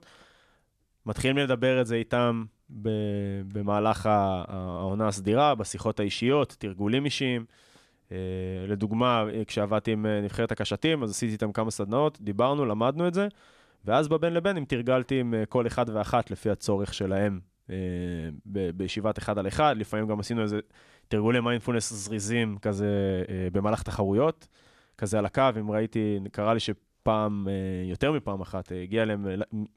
מתחילים לדבר את זה איתם במהלך העונה הסדירה, בשיחות האישיות, תרגולים אישיים. לדוגמה, כשעבדתי עם נבחרת הקשתים, אז עשיתי איתם כמה סדנאות, דיברנו, למדנו את זה, ואז בבין לבין, אם תרגלתי עם כל אחד ואחת לפי הצורך שלהם ב- בישיבת אחד על אחד, לפעמים גם עשינו איזה תרגולי מיינפולנס זריזים כזה במהלך תחרויות, כזה על הקו, אם ראיתי, קרה לי שפעם, יותר מפעם אחת, הגיע אליהם